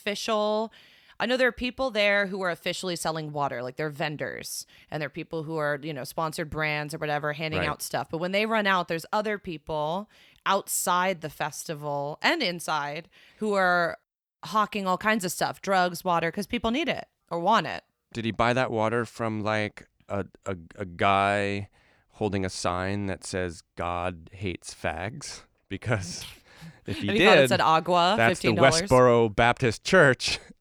I know there are people there who are officially selling water, like they're vendors and they're people who are you know sponsored brands or whatever handing right. out stuff. but when they run out, there's other people outside the festival and inside who are hawking all kinds of stuff drugs, water because people need it or want it. did he buy that water from like a a, a guy holding a sign that says "God hates fags because If he, he did, it said agua, that's $15. the Westboro Baptist Church,